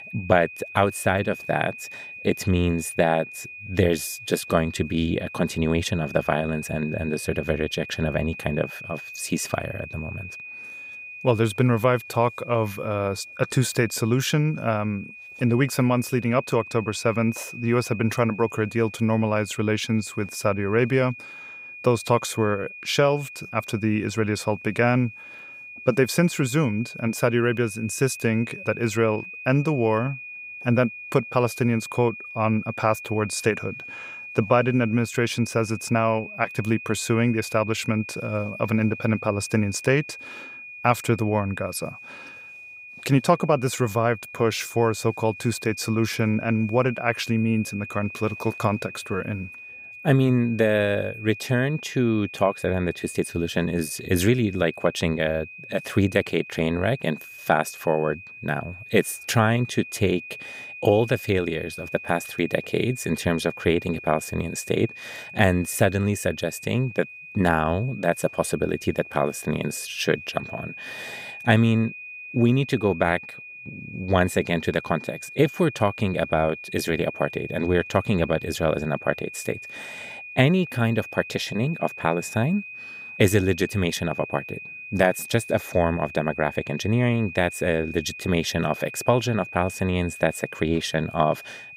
But outside of that, it means that there's just going to be a continuation of the violence and and the sort of a rejection of any kind of, of ceasefire at the moment. Well, there's been revived talk of uh, a two state solution. Um... In the weeks and months leading up to October 7th, the US had been trying to broker a deal to normalize relations with Saudi Arabia. Those talks were shelved after the Israeli assault began, but they've since resumed, and Saudi Arabia is insisting that Israel end the war and then put Palestinians, quote, on a path towards statehood. The Biden administration says it's now actively pursuing the establishment uh, of an independent Palestinian state after the war in Gaza. Can you talk about this revived push for a so-called two-state solution and what it actually means in the current political context we're in? I mean, the return to talks around the two-state solution is is really like watching a, a three-decade train wreck and fast forward now. It's trying to take all the failures of the past three decades in terms of creating a Palestinian state and suddenly suggesting that now that's a possibility that Palestinians should jump on. I mean we need to go back once again to the context. If we're talking about Israeli apartheid and we're talking about Israel as an apartheid state, any kind of partitioning of Palestine is a legitimation of apartheid. That's just a form of demographic engineering. That's a legitimation of expulsion of Palestinians. That's a creation of